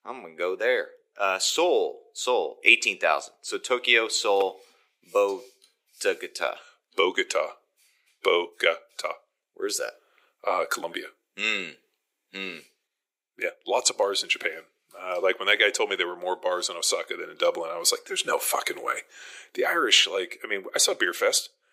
I'm going to go there uh Seoul Seoul 18000 so Tokyo Seoul Bodegata. Bogota Bogota Where's that uh Colombia mm. mm Yeah lots of bars in Japan uh, like when that guy told me there were more bars in Osaka than in Dublin I was like there's no fucking way The Irish like I mean I saw beer fest